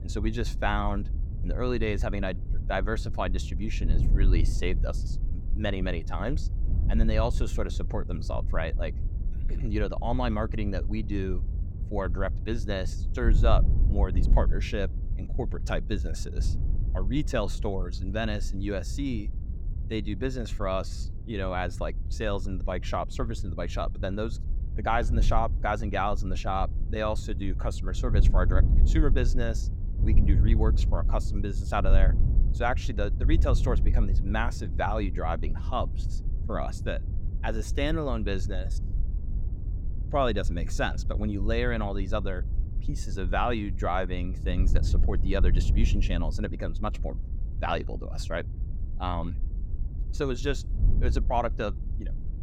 and so we just found in the early days having a diversified distribution has really saved us many many times and then they also sort of support themselves right like you know the online marketing that we do for direct business stirs up more of these partnership and corporate type businesses our retail stores in Venice and USC—they do business for us, you know, as like sales in the bike shop, service in the bike shop. But then those the guys in the shop, guys and gals in the shop—they also do customer service for our direct consumer business. We can do reworks for our custom business out of there. So actually, the the retail stores become these massive value driving hubs for us. That as a standalone business probably doesn't make sense, but when you layer in all these other Pieces of value driving things that support the other distribution channels, and it becomes much more valuable to us, right? Um, so it's just it's a product of you know